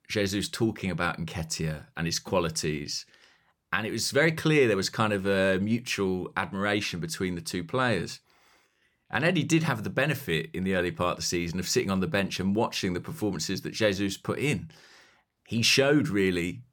Jesus talking about Nketia and his qualities. And it was very clear there was kind of a mutual admiration between the two players. And Eddie did have the benefit in the early part of the season of sitting on the bench and watching the performances that Jesus put in. He showed really.